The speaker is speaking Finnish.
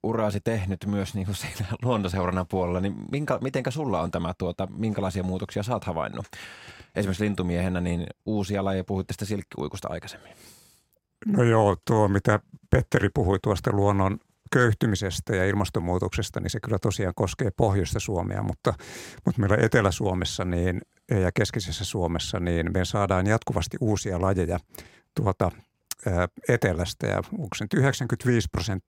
uraasi tehnyt myös niin kuin siinä puolella, niin minkä, mitenkä sulla on tämä, tuota, minkälaisia muutoksia sä oot havainnut? Esimerkiksi lintumiehenä, niin uusia lajeja, puhuit tästä silkkiuikusta aikaisemmin. No joo, tuo mitä Petteri puhui tuosta luonnon köyhtymisestä ja ilmastonmuutoksesta, niin se kyllä tosiaan koskee pohjoista Suomea, mutta, mutta meillä Etelä-Suomessa niin, ja Keskisessä Suomessa, niin me saadaan jatkuvasti uusia lajeja tuota Etelästä ja 95